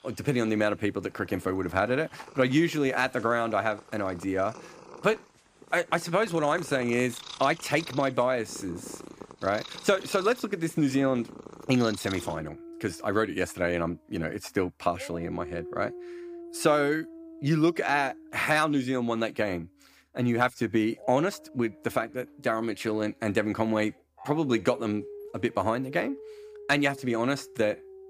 depending on the amount of people that Crick Info would have had at it. But I usually, at the ground, I have an idea. But I, I suppose what I'm saying is I take my biases, right? So So, let's look at this New Zealand England semi final. Because I wrote it yesterday, and I'm, you know, it's still partially in my head, right? So you look at how New Zealand won that game, and you have to be honest with the fact that Daryl Mitchell and, and Devin Conway probably got them a bit behind the game, and you have to be honest that